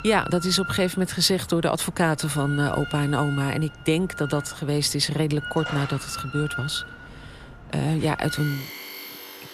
Ja, dat is op een gegeven moment gezegd door de advocaten van uh, opa en oma. En ik denk dat dat geweest is redelijk kort nadat het gebeurd was. Uh, ja, uit een,